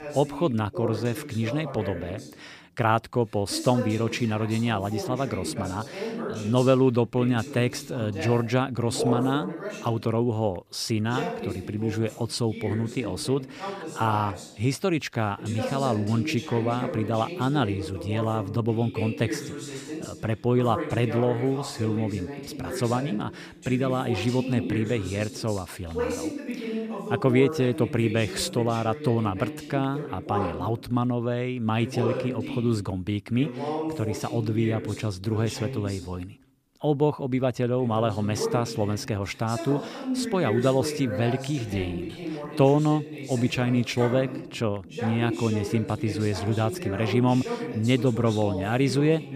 obchod na Korze v knižnej podobe, krátko po 100 výročí narodenia Ladislava Grossmana. Novelu doplňa text Georgia Grossmana, autorovho syna, ktorý približuje otcov pohnutý osud. A historička Michala Lúončiková pridala analýzu diela v dobovom kontexte. Prepojila predlohu s filmovým spracovaním a pridala aj životné príbehy hercov a filmárov. Ako viete, je to príbeh stolára Tóna Brtka a pani Lautmanovej, majiteľky obchodu s gombíkmi, ktorý sa odvíja počas druhej svetovej vojny oboch obyvateľov malého mesta slovenského štátu spoja udalosti veľkých dejín. Tóno, obyčajný človek, čo nejako nesympatizuje s ľudáckým režimom, nedobrovoľne arizuje,